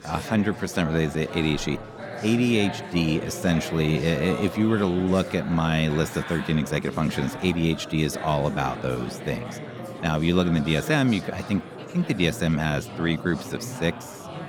100% relates to adhd adhd essentially if you were to look at my list of 13 executive functions adhd is all about those things now, if you look in the DSM, you could, I think I think the DSM has three groups of six